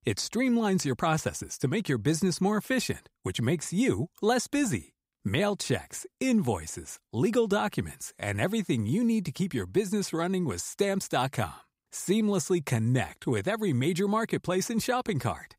It streamlines your processes to make your business more efficient, which makes you less busy. Mail checks, invoices, legal documents, and everything you need to keep your business running with Stamps.com seamlessly connect with every major marketplace and shopping cart.